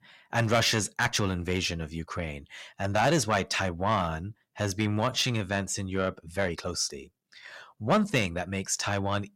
and russia's actual invasion of ukraine and that is why taiwan has been watching events in europe very closely one thing that makes Taiwan